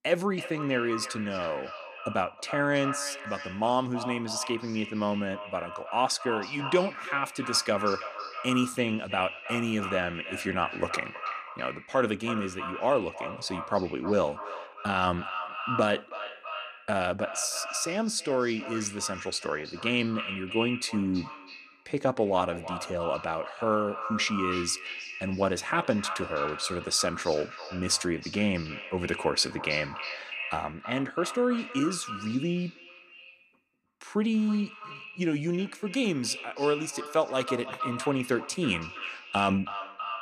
everything there is to know about Terrence, about the mom whose name is escaping me at the moment, about Uncle Oscar. You don't have to discover anything about any of them if you're not looking you know the part of the game is that you are looking so you probably will um, but uh, but sam's story is the central story of the game and you're going to pick up a lot of detail about her who she is and what has happened to her which is sort of the central mystery of the game over the course of the game um, and her story is really Pretty, you know, unique for games, or at least it felt like it in 2013. Um